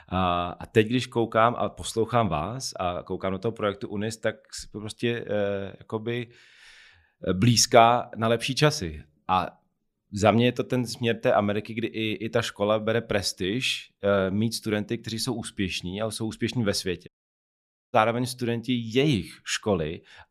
A, a teď, když koukám a poslouchám vás a koukám na toho projektu UNIS, tak si prostě eh, blízká na lepší časy. A za mě je to ten směr té Ameriky, kdy i, i ta škola bere prestiž mít studenty, kteří jsou úspěšní a jsou úspěšní ve světě, zároveň studenti jejich školy.